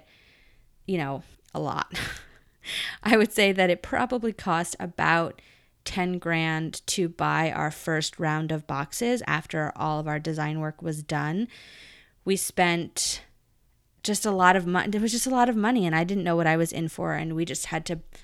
you know, a lot. I would say that it probably cost about 10 grand to buy our first round of boxes after all of our design work was done we spent just a lot of money it was just a lot of money and i didn't know what i was in for and we just had to